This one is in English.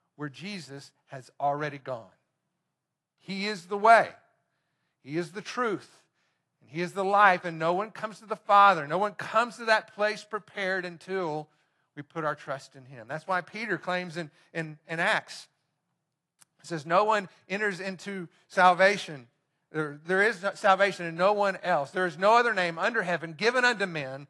where Jesus has already gone. He is the way, He is the truth. He is the life, and no one comes to the Father. No one comes to that place prepared until we put our trust in Him. That's why Peter claims in, in, in Acts, it says, No one enters into salvation. There, there is salvation in no one else. There is no other name under heaven given unto men